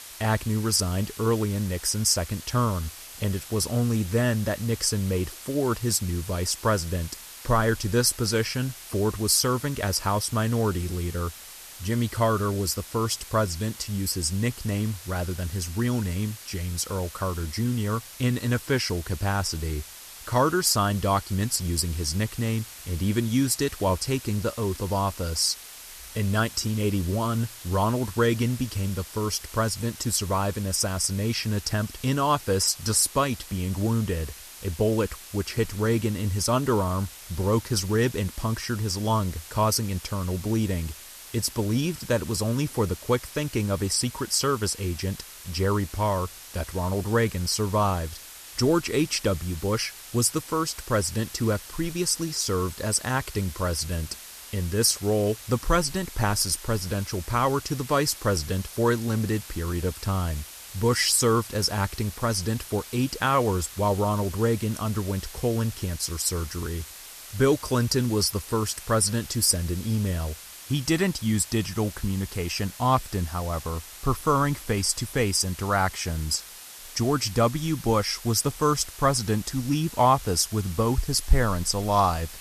Agnew resigned early in Nixon's second term, and it was only then that Nixon made Ford his new vice president. Prior to this position, Ford was serving as House Minority Leader. Jimmy Carter was the first president to use his nickname rather than his real name, James Earl Carter Jr., in an official capacity. Carter signed documents using his nickname and even used it while taking the oath of office. In 1981, Ronald Reagan became the first president to survive an assassination attempt in office despite being wounded. A bullet which hit Reagan in his underarm broke his rib and punctured his lung, causing internal bleeding. It's believed that it was only for the quick thinking of a Secret Service agent, Jerry Parr, that Ronald Reagan survived. George H.W. Bush was the first president to have previously served as acting president. In this role, the president passes presidential power to the vice president for a limited period of time. Bush served as acting president for eight hours while Ronald Reagan underwent colon cancer surgery. Bill Clinton was the first president to send an email. He didn't use digital communication often, however, preferring face to face interactions. George W. Bush was the first president to leave office with both his parents alive.